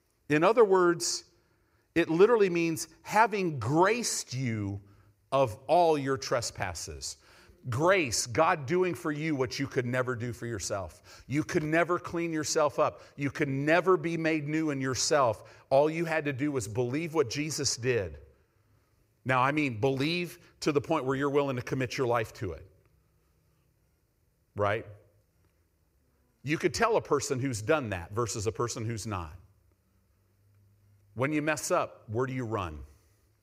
In other words, it literally means having graced you of all your trespasses. Grace, God doing for you what you could never do for yourself. You could never clean yourself up. You could never be made new in yourself. All you had to do was believe what Jesus did now i mean believe to the point where you're willing to commit your life to it right you could tell a person who's done that versus a person who's not when you mess up where do you run